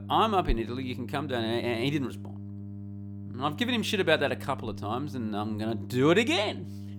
I'm up in Italy. You can come down." And he didn't respond. And I've given him shit about that a couple of times, and I'm gonna do it again.